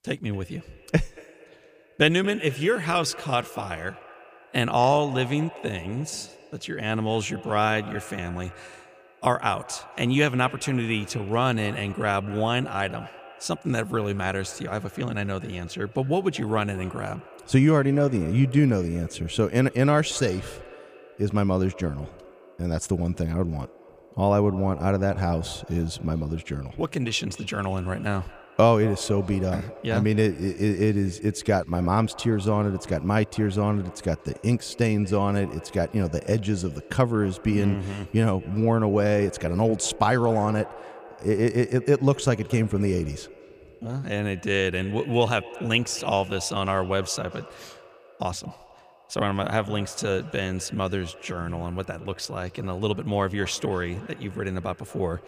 Take me with you. ben Newman, if your house caught fire and all living things, that's your animals, your bride, your family, are out and you have an opportunity to run in and grab one item something that really matters to you I have a feeling I know the answer but what would you run in and grab so you already know the you do know the answer so in in our safe is my mother's journal and that's the one thing I would want all I would want out of that house is my mother's journal what condition's the journal in right now oh it is so beat up yeah i mean it, it, it is it it's got my mom's tears on it it's got my tears on it it's got the ink stains on it it's got you know the edges of the covers being mm-hmm. you know worn away it's got an old spiral on it it, it, it, it looks like it came from the 80s well, and it did and we'll have links to all of this on our website but awesome so, I'm going have links to Ben's mother's journal and what that looks like and a little bit more of your story that you've written about before.